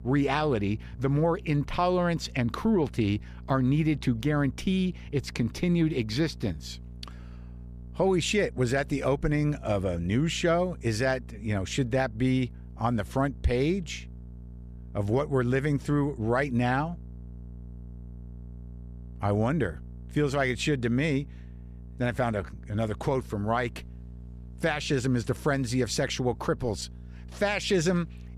reality, the more intolerance and cruelty are needed to guarantee its continued existence. Holy shit, was that the opening of a news show? Is that, you know, should that be on the front page of what we're living through right now? I wonder. Feels like it should to me. Then I found a, another quote from Reich Fascism is the frenzy of sexual cripples. Fascism